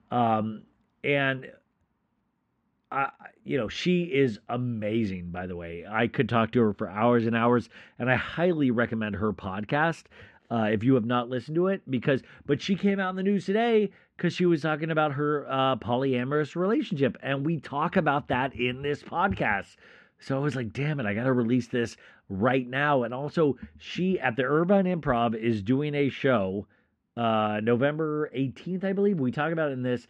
and I, you know, she is amazing. By the way, I could talk to her for hours and hours, and I highly recommend her podcast. Uh, if you have not listened to it, because but she came out in the news today because she was talking about her uh, polyamorous relationship, and we talk about that in this podcast. So I was like, "Damn it, I got to release this right now." And also, she at the Urban Improv is doing a show uh, November eighteenth, I believe. We talk about it in this.